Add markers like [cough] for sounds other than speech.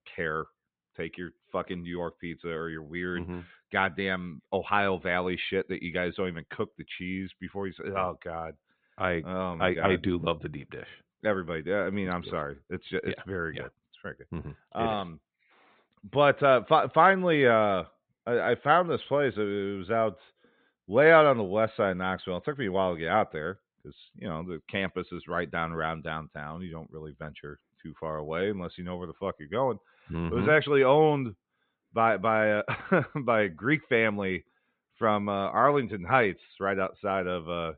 care take your fucking new york pizza or your weird mm-hmm. goddamn ohio valley shit that you guys don't even cook the cheese before you say oh god i oh, I, god. I do love the deep dish everybody i mean deep i'm dish. sorry it's just, yeah. it's very yeah. good it's very good mm-hmm. it Um, is. but uh, f- finally uh, I, I found this place it was out way out on the west side of knoxville it took me a while to get out there because you know the campus is right down around downtown you don't really venture too far away, unless you know where the fuck you're going. Mm-hmm. It was actually owned by by a, [laughs] by a Greek family from uh, Arlington Heights, right outside of uh,